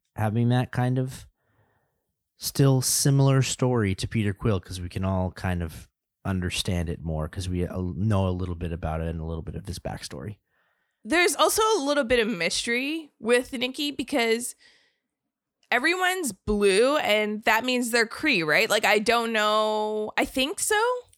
having that kind of still similar story to Peter Quill because we can all kind of understand it more because we know a little bit about it and a little bit of his backstory. There's also a little bit of mystery with Nikki because everyone's blue, and that means they're Cree, right? Like, I don't know. I think so.